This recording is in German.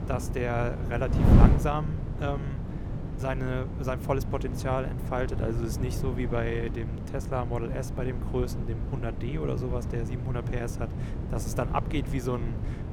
dass der relativ langsam ähm, seine, sein volles Potenzial entfaltet. Also es ist nicht so wie bei dem Tesla Model S bei dem Größen, dem 100D oder sowas, der 700 PS hat, dass es dann abgeht wie so ein